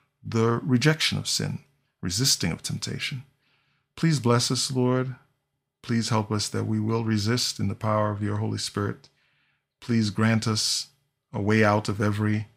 the rejection of sin. Resisting of temptation. Please bless us, Lord. Please help us that we will resist in the power of your Holy Spirit. Please grant us a way out of every